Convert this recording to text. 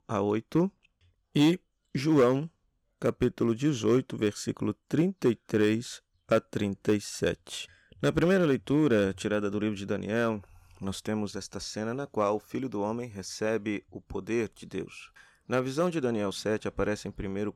a 8. E João, capítulo 18, versículo 33 a 37. Na primeira leitura, tirada do livro de Daniel, nós temos esta cena na qual o Filho do Homem recebe o poder de Deus. Na visão de Daniel 7, aparecem primeiro